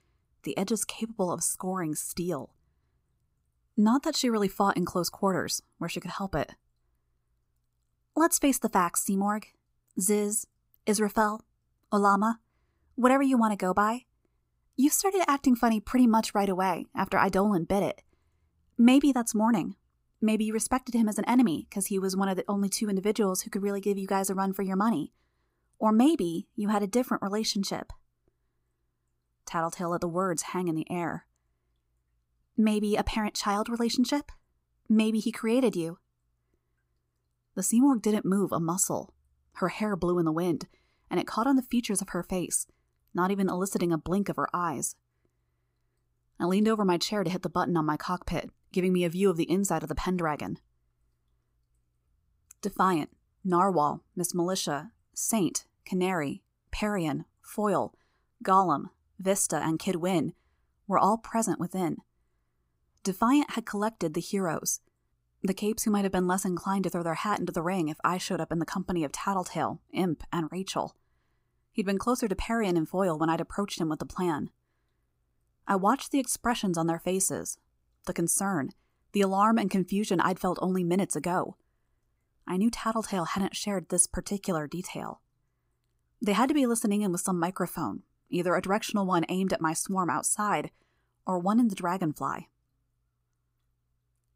the edges capable of scoring steel. Not that she really fought in close quarters where she could help it. Let's face the facts, Seymour, Ziz, Israfel, Olama, whatever you want to go by. You started acting funny pretty much right away after Idolan bit it. Maybe that's mourning. Maybe you respected him as an enemy because he was one of the only two individuals who could really give you guys a run for your money. Or maybe you had a different relationship. Tattletale let the words hang in the air. Maybe a parent child relationship? Maybe he created you the _seymour_ didn't move a muscle. her hair blew in the wind, and it caught on the features of her face, not even eliciting a blink of her eyes. i leaned over my chair to hit the button on my cockpit, giving me a view of the inside of the _pendragon_. defiant, narwhal, miss militia, saint, canary, parian, foyle, gollum, vista, and kid Wynne were all present within. defiant had collected the heroes. The capes who might have been less inclined to throw their hat into the ring if I showed up in the company of Tattletale, Imp, and Rachel. He'd been closer to Parian and Foyle when I'd approached him with the plan. I watched the expressions on their faces, the concern, the alarm and confusion I'd felt only minutes ago. I knew Tattletale hadn't shared this particular detail. They had to be listening in with some microphone, either a directional one aimed at my swarm outside, or one in the dragonfly.